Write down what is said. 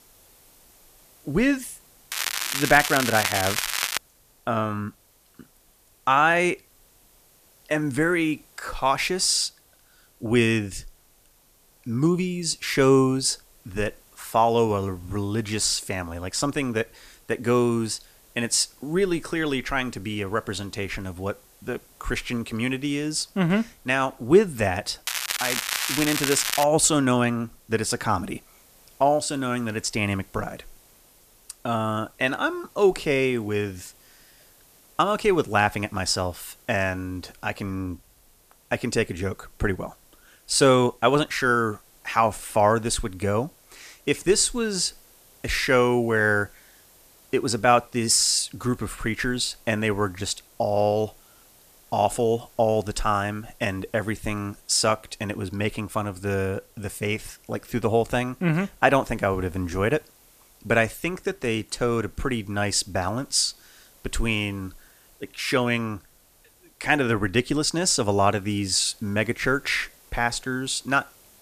with the background that I have, um, I am very cautious with movies, shows that follow a religious family, like something that that goes and it's really clearly trying to be a representation of what the Christian community is. Mm-hmm. Now, with that, I went into this also knowing that it's a comedy, also knowing that it's Danny McBride. Uh, and i'm okay with i'm okay with laughing at myself and i can i can take a joke pretty well so i wasn't sure how far this would go if this was a show where it was about this group of preachers and they were just all awful all the time and everything sucked and it was making fun of the the faith like through the whole thing mm-hmm. i don't think i would have enjoyed it but I think that they towed a pretty nice balance between like showing kind of the ridiculousness of a lot of these mega church pastors. not